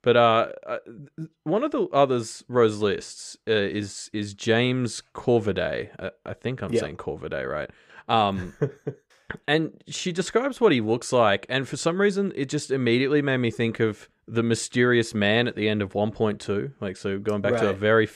But uh, one of the others rose lists uh, is is James Corviday. I, I think I'm yeah. saying Corviday right. Um, And she describes what he looks like, and for some reason, it just immediately made me think of the mysterious man at the end of 1.2, like, so going back right. to our very